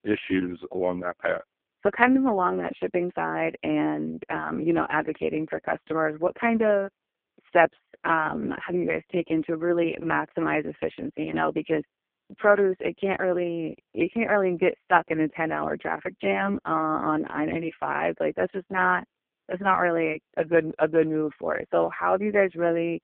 issues along that path so kind of along that shipping side and um, you know advocating for customers what kind of steps um, have you guys taken to really maximize efficiency you know because Produce, it can't really, you can't really get stuck in a ten-hour traffic jam uh, on I-95. Like that's just not, that's not really a good, a good move for it. So, how have you guys really